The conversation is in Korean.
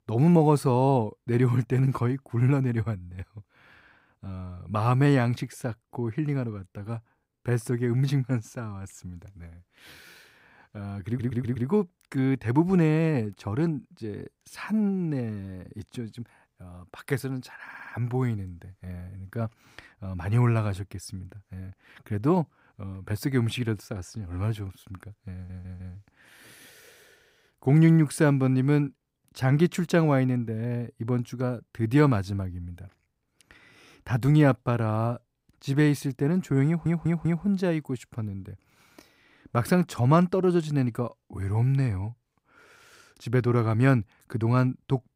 너무 먹어서 내려올 때는 거의 굴러 내려왔네요. 어, 마음의 양식 쌓고 힐링하러 갔다가 뱃속에 음식만 쌓아왔습니다. 네. 어, 그리고 그 대부분의 절은 이제 산에 있죠. 좀 어, 밖에서는 잘안 보이는데. 예. 그러니까 어, 많이 올라가셨겠습니다. 예. 그래도 어, 뱃속에 음식이라도 쌌으니 얼마나 좋습니까? 네. 0 6 6한번님은 장기 출장 와 있는데 이번 주가 드디어 마지막입니다. 다둥이 아빠라 집에 있을 때는 조용히 혼자 있고 싶었는데 막상 저만 떨어져 지내니까 외롭네요. 집에 돌아가면 그동안